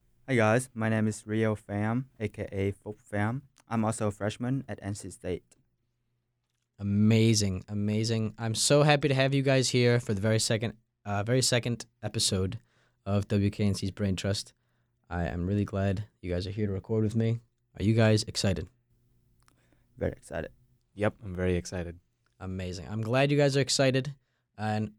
Hi guys, my name is Rio Fam, aka Folk Fam. I'm also a freshman at NC State. Amazing, amazing. I'm so happy to have you guys here for the very second uh very second episode of WKNC's Brain Trust. I am really glad you guys are here to record with me. Are you guys excited? Very excited. Yep, I'm very excited. Amazing. I'm glad you guys are excited. And